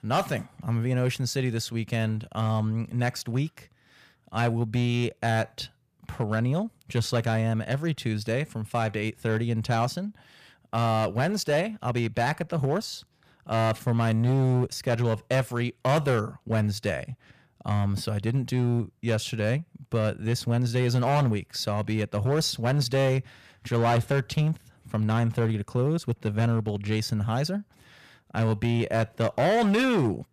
nothing. I'm gonna be in Ocean City this weekend. Um, next week. I will be at perennial just like I am every Tuesday from 5 to 8:30 in Towson. Uh, Wednesday, I'll be back at the horse uh, for my new schedule of every other Wednesday. Um, so I didn't do yesterday, but this Wednesday is an on week. So I'll be at the horse Wednesday, July 13th from 9:30 to close with the venerable Jason Heiser. I will be at the all new